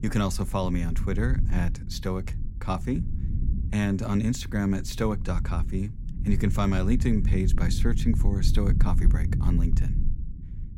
You can also follow me on Twitter at stoiccoffee and on Instagram at stoic.coffee, and you can find my LinkedIn page by searching for Stoic Coffee Break on LinkedIn.